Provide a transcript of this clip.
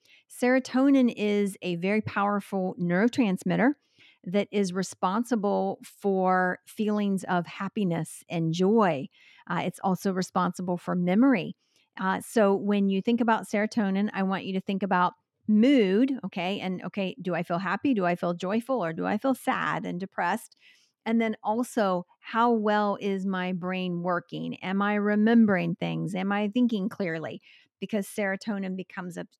Serotonin is a very powerful neurotransmitter that is responsible for feelings of happiness and joy. Uh, it's also responsible for memory. Uh, so when you think about serotonin, I want you to think about mood, okay? And okay, do I feel happy? Do I feel joyful? Or do I feel sad and depressed? and then also how well is my brain working am i remembering things am i thinking clearly because serotonin becomes a